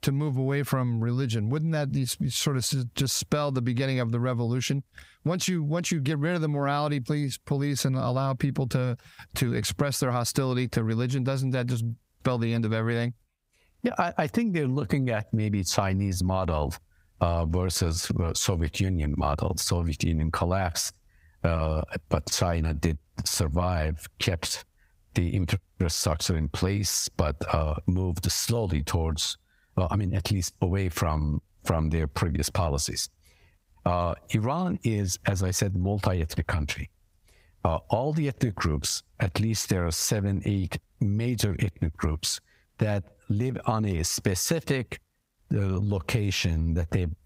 To move away from religion, wouldn't that sort of just spell the beginning of the revolution? Once you once you get rid of the morality police police and allow people to to express their hostility to religion, doesn't that just spell the end of everything? Yeah, I, I think they're looking at maybe Chinese model uh, versus uh, Soviet Union model. Soviet Union collapsed, uh, but China did survive, kept the infrastructure in place, but uh, moved slowly towards. Uh, i mean, at least away from, from their previous policies. Uh, iran is, as i said, multi-ethnic country. Uh, all the ethnic groups, at least there are seven, eight major ethnic groups that live on a specific uh, location that they've